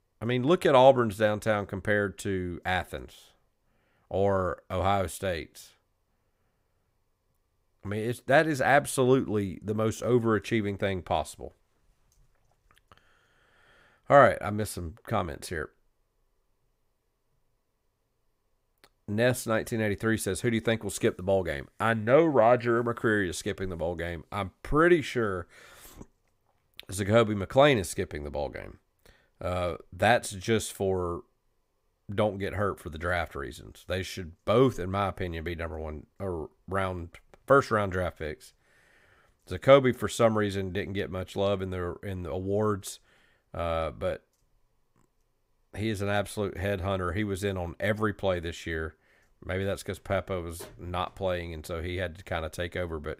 I mean, look at Auburn's downtown compared to Athens or Ohio State's. I mean, it's that is absolutely the most overachieving thing possible. All right, I missed some comments here. Ness nineteen eighty three says, "Who do you think will skip the ball game? I know Roger McCreary is skipping the ball game. I'm pretty sure Zacoby McLean is skipping the ball game. Uh, that's just for don't get hurt for the draft reasons. They should both, in my opinion, be number one or round first round draft picks. Zacoby, for some reason didn't get much love in the in the awards, uh, but." He is an absolute headhunter. He was in on every play this year. Maybe that's because Peppa was not playing, and so he had to kind of take over. But